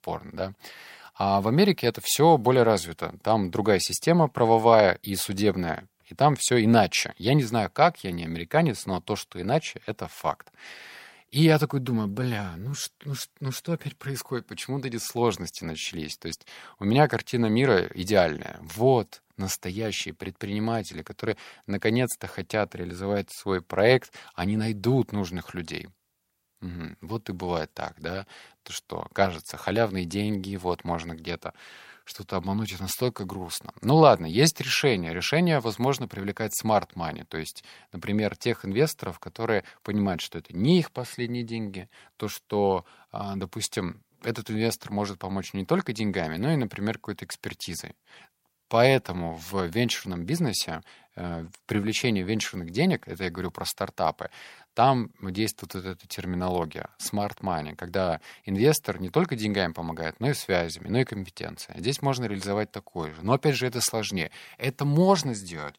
да. А в Америке это все более развито. Там другая система правовая и судебная, и там все иначе. Я не знаю, как, я не американец, но то, что иначе, это факт. И я такой думаю, бля, ну, ну, ну что опять происходит? Почему-то эти сложности начались. То есть у меня картина мира идеальная. Вот настоящие предприниматели, которые наконец-то хотят реализовать свой проект, они а найдут нужных людей. Угу. Вот и бывает так, да? То, что кажется, халявные деньги, вот можно где-то что-то обмануть, это настолько грустно. Ну ладно, есть решение. Решение, возможно, привлекать смарт мани то есть, например, тех инвесторов, которые понимают, что это не их последние деньги, то, что, допустим, этот инвестор может помочь не только деньгами, но и, например, какой-то экспертизой. Поэтому в венчурном бизнесе привлечение венчурных денег, это я говорю про стартапы, там действует вот эта терминология смарт money, когда инвестор не только деньгами помогает, но и связями, но и компетенциями. Здесь можно реализовать такое же. Но, опять же, это сложнее. Это можно